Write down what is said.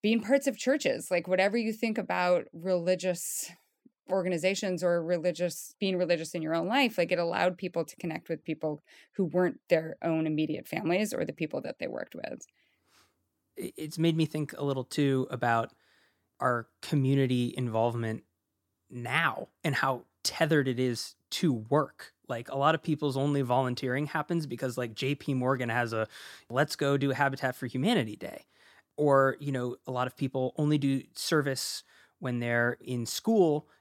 being parts of churches like whatever you think about religious organizations or religious being religious in your own life like it allowed people to connect with people who weren't their own immediate families or the people that they worked with it's made me think a little too about our community involvement now and how tethered it is to work like a lot of people's only volunteering happens because like JP Morgan has a let's go do habitat for humanity day or, you know, a lot of people only do service when they're in school